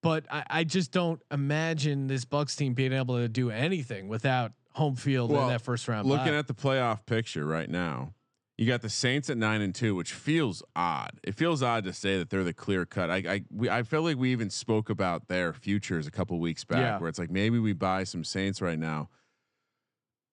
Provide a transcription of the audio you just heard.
but I, I just don't imagine this Bucks team being able to do anything without home field well, in that first round. Looking bye. at the playoff picture right now you got the saints at nine and two which feels odd it feels odd to say that they're the clear cut i, I, I feel like we even spoke about their futures a couple of weeks back yeah. where it's like maybe we buy some saints right now